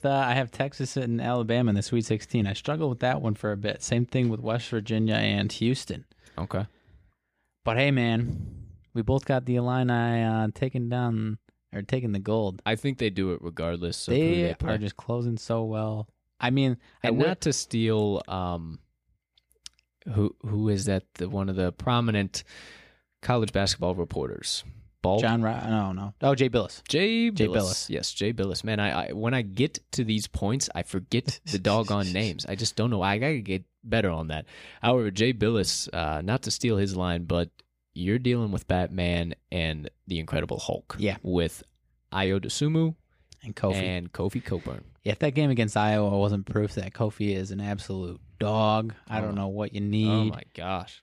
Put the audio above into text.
uh, I have Texas and Alabama in the Sweet 16. I struggled with that one for a bit. Same thing with West Virginia and Houston. Okay. But hey, man, we both got the Illini uh, taken down. Are taking the gold? I think they do it regardless. Of they who they are just closing so well. I mean, I and not were- to steal. Um, who who is that? The one of the prominent college basketball reporters, Ball? John. Ryan. I don't no. Oh, Jay Billis. Jay, Jay Billis. Billis. Yes, Jay Billis. Man, I, I when I get to these points, I forget the doggone names. I just don't know. Why. I gotta get better on that. However, Jay Billis. Uh, not to steal his line, but. You're dealing with Batman and the Incredible Hulk. Yeah, with Io DeSumo and Kofi, and Kofi Coburn. Yeah, that game against Iowa wasn't proof that Kofi is an absolute dog. I oh. don't know what you need. Oh my gosh!